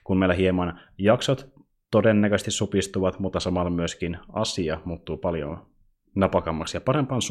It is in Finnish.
kun meillä hieman jaksot todennäköisesti sopistuvat, mutta samalla myöskin asia muuttuu paljon napakammaksi ja parempaan